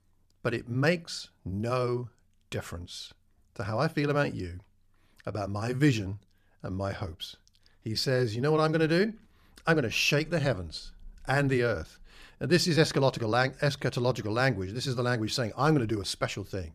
but it makes no difference to how I feel about you about my vision and my hopes he says you know what I'm going to do I'm going to shake the heavens and the earth and this is eschatological language this is the language saying I'm going to do a special thing